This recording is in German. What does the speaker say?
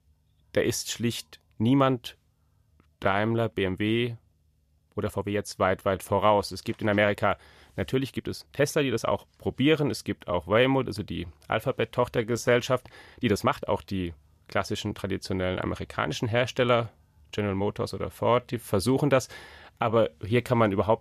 da ist schlicht niemand Daimler, BMW oder VW jetzt weit, weit voraus. Es gibt in Amerika natürlich gibt es Tesla, die das auch probieren, es gibt auch Waymo, also die Alphabet-Tochtergesellschaft, die das macht, auch die klassischen, traditionellen amerikanischen Hersteller. General Motors oder Ford, die versuchen das. Aber hier kann man